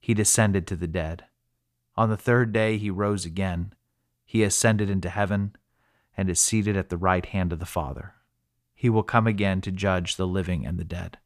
He descended to the dead. On the third day, He rose again. He ascended into heaven and is seated at the right hand of the father he will come again to judge the living and the dead